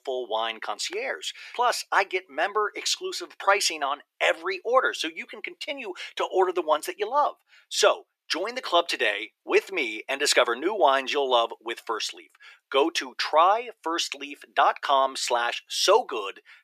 wine concierge. Plus, I get member exclusive pricing on every order so you can continue to order the ones that you love. So, join the club today with me and discover new wines you'll love with first leaf go to tryfirstleaf.com slash so good